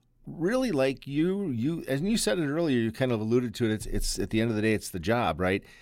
really like you you and you said it earlier you kind of alluded to it it's, it's at the end of the day it's the job right